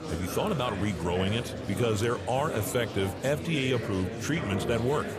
have you thought about regrowing it? Because there are effective FDA approved treatments that work.